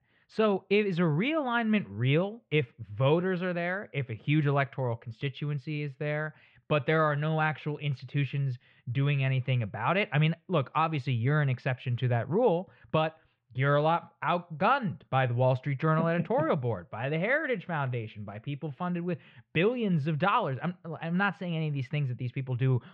So is a realignment real if voters are there, if a huge electoral constituency is there, but there are no actual institutions doing anything about it? I mean, look, obviously you're an exception to that rule, but you're a lot outgunned by the Wall Street Journal editorial board by the Heritage Foundation by people funded with billions of dollars i'm I'm not saying any of these things that these people do